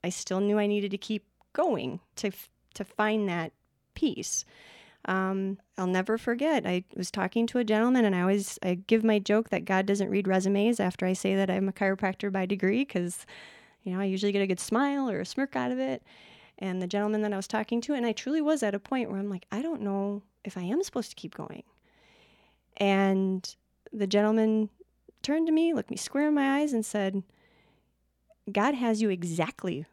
I still knew I needed to keep going to to find that peace. Um, I'll never forget I was talking to a gentleman and I always I give my joke that God doesn't read resumes after I say that I'm a chiropractor by degree because you know I usually get a good smile or a smirk out of it and the gentleman that I was talking to and I truly was at a point where I'm like I don't know if I am supposed to keep going and the gentleman turned to me looked me square in my eyes and said God has you exactly